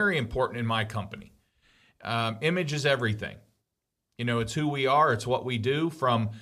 important in my company. Um, image is everything. You know, it's who we are. It's what we do. From